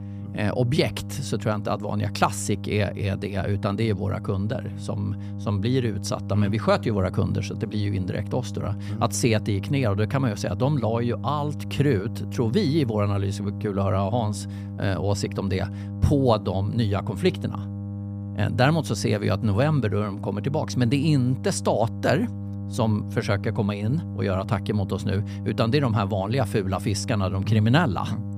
Mm. Eh, objekt så tror jag inte att vanliga klassik är, är det, utan det är våra kunder som, som blir utsatta. Mm. Men vi sköter ju våra kunder så det blir ju indirekt oss. Då, mm. Att se att det gick ner och då kan man ju säga att de la ju allt krut, tror vi i vår analys, det kul att höra Hans eh, åsikt om det, på de nya konflikterna. Eh, däremot så ser vi ju att november då de kommer tillbaka. Men det är inte stater som försöker komma in och göra attacker mot oss nu, utan det är de här vanliga fula fiskarna, de kriminella. Mm. Mm.